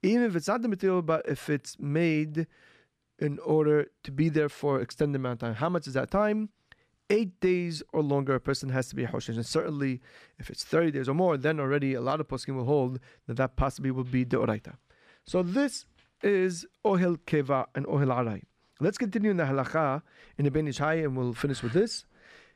even if it's not the material, but if it's made in order to be there for extended amount of time, how much is that time? Eight days or longer, a person has to be a haloshen. And certainly, if it's thirty days or more, then already a lot of poskim will hold that that possibly will be the deoraita. So this is ohel keva and ohel Arai. Let's continue in the halacha in the benishai, and we'll finish with this.